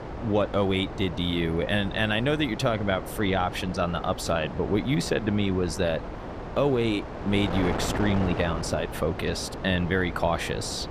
What 08 did to you. And, and I know that you're talking about free options on the upside, but what you said to me was that 08 made you extremely downside focused and very cautious.